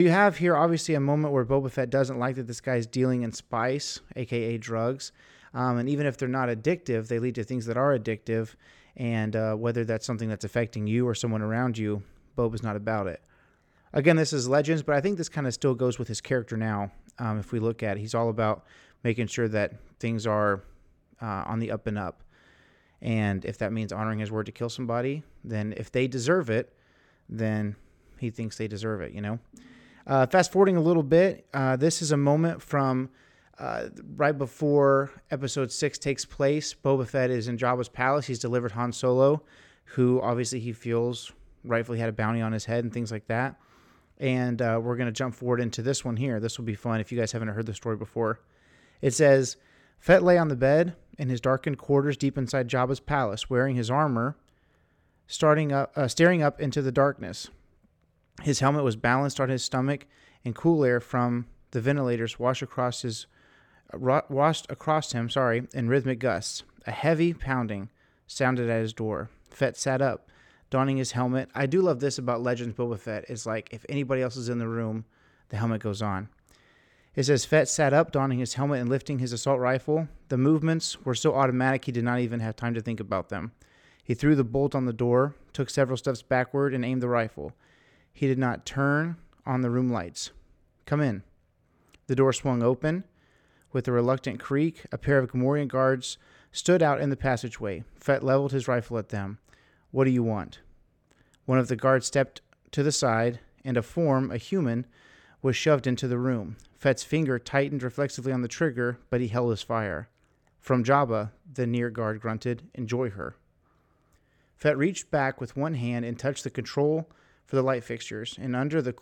you have here obviously a moment where Boba Fett doesn't like that this guy's dealing in spice, AKA drugs. Um, and even if they're not addictive, they lead to things that are addictive. And uh, whether that's something that's affecting you or someone around you, Boba's not about it. Again, this is legends, but I think this kind of still goes with his character now. Um, if we look at it. he's all about making sure that things are uh, on the up and up. And if that means honoring his word to kill somebody, then if they deserve it, then. He thinks they deserve it, you know? Uh, fast forwarding a little bit, uh, this is a moment from uh, right before episode six takes place. Boba Fett is in Jabba's palace. He's delivered Han Solo, who obviously he feels rightfully had a bounty on his head and things like that. And uh, we're going to jump forward into this one here. This will be fun if you guys haven't heard the story before. It says Fett lay on the bed in his darkened quarters deep inside Jabba's palace, wearing his armor, starting up, uh, staring up into the darkness. His helmet was balanced on his stomach and cool air from the ventilators washed across his washed across him, sorry, in rhythmic gusts. A heavy pounding sounded at his door. Fett sat up, donning his helmet. I do love this about Legends Boba Fett, it's like if anybody else is in the room, the helmet goes on. It says Fett sat up, donning his helmet and lifting his assault rifle. The movements were so automatic he did not even have time to think about them. He threw the bolt on the door, took several steps backward and aimed the rifle. He did not turn on the room lights. Come in. The door swung open with a reluctant creak. A pair of Gamorian guards stood out in the passageway. Fet leveled his rifle at them. What do you want? One of the guards stepped to the side and a form, a human, was shoved into the room. Fett's finger tightened reflexively on the trigger, but he held his fire. From Jabba, the near guard grunted, "Enjoy her." Fet reached back with one hand and touched the control for the light fixtures and under the